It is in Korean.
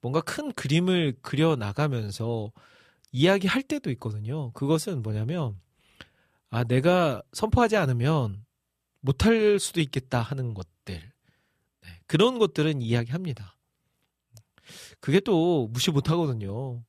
뭔가 큰 그림을 그려 나가면서 이야기할 때도 있거든요. 그것은 뭐냐면 아, 내가 선포하지 않으면 못할 수도 있겠다 하는 것들. 네, 그런 것들은 이야기합니다. 그게 또 무시 못하거든요.